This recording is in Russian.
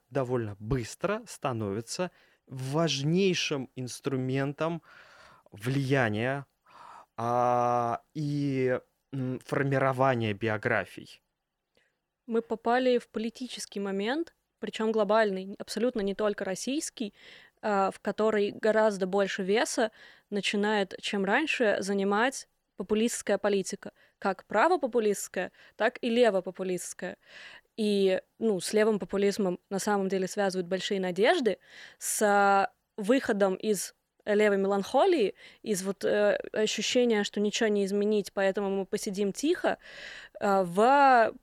довольно быстро становится важнейшим инструментом влияния и формирование биографий. Мы попали в политический момент, причем глобальный, абсолютно не только российский, в который гораздо больше веса начинает, чем раньше, занимать популистская политика, как правопопулистская, так и левопопулистская. И ну, с левым популизмом на самом деле связывают большие надежды с выходом из... Левой меланхолии из вот э, ощущения, что ничего не изменить, поэтому мы посидим тихо э, в